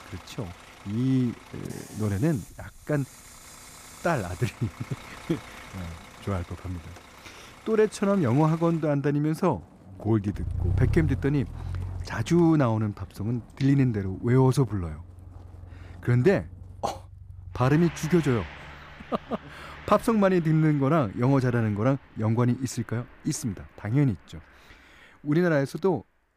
그렇죠. 이 으, 노래는 약간 딸, 아들이 어, 좋아할 법합니다. 또래처럼 영어 학원도 안 다니면서 골디 듣고 백캠 듣더니 자주 나오는 팝송은 들리는 대로 외워서 불러요. 그런데 어, 발음이 죽여져요. 팝송 많이 듣는 거랑 영어 잘하는 거랑 연관이 있을까요? 있습니다. 당연히 있죠. 우리나라에서도